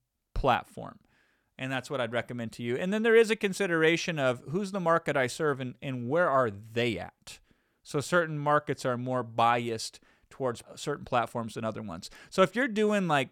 platform. And that's what I'd recommend to you. And then there is a consideration of who's the market I serve and where are they at. So certain markets are more biased towards certain platforms than other ones. So if you're doing